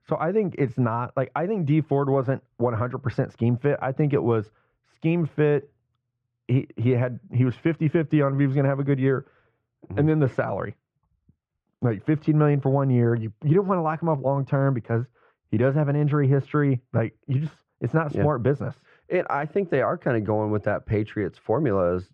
So I think it's not like I think D. Ford wasn't 100% scheme fit. I think it was scheme fit. He he had he was 50 50 on if he was going to have a good year, and then the salary, like 15 million for one year. You you don't want to lock him up long term because. He does have an injury history. Like you just, it's not smart yeah. business. It, I think they are kind of going with that Patriots formula is